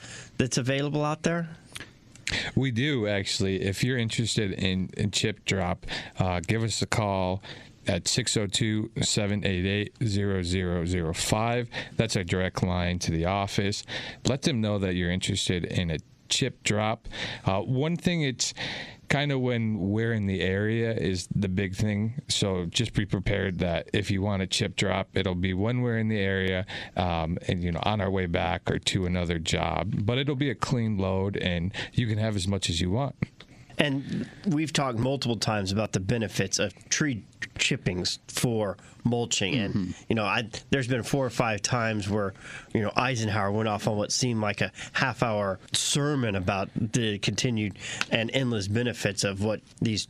that's available out there we do actually if you're interested in, in chip drop uh, give us a call at 602-788-0005 that's a direct line to the office let them know that you're interested in a chip drop uh, one thing it's kind of when we're in the area is the big thing so just be prepared that if you want a chip drop it'll be when we're in the area um, and you know on our way back or to another job but it'll be a clean load and you can have as much as you want and we've talked multiple times about the benefits of tree Chippings for mulching, mm-hmm. and you know, I there's been four or five times where you know Eisenhower went off on what seemed like a half hour sermon about the continued and endless benefits of what these